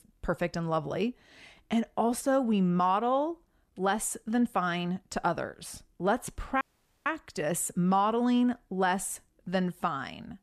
perfect and lovely. And also, we model less than fine to others. Let's practice modeling less than fine.